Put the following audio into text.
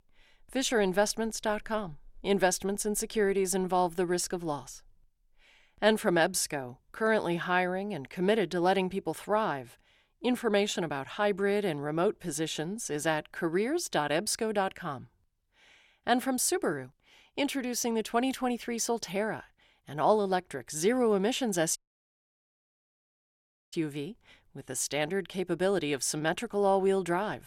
fisherinvestments.com investments in securities involve the risk of loss and from ebsco currently hiring and committed to letting people thrive Information about hybrid and remote positions is at careers.ebsco.com. And from Subaru, introducing the 2023 Solterra, an all-electric zero-emissions SUV with the standard capability of symmetrical all-wheel